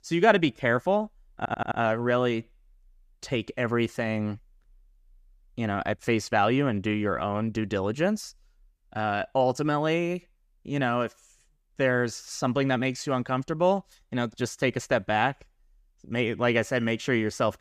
So you got to be careful, uh, really take everything you know at face value and do your own due diligence uh ultimately you know if there's something that makes you uncomfortable you know just take a step back make, like i said make sure you're